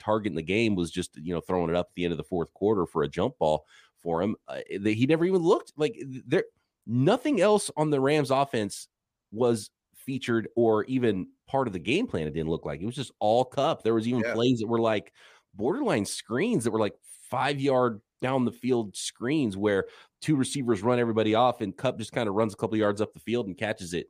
target in the game was just you know throwing it up at the end of the fourth quarter for a jump ball for him. Uh, he never even looked like there. Nothing else on the Rams' offense was featured or even part of the game plan. It didn't look like it was just all cup. There was even yeah. plays that were like borderline screens that were like 5 yard down the field screens where two receivers run everybody off and cup just kind of runs a couple of yards up the field and catches it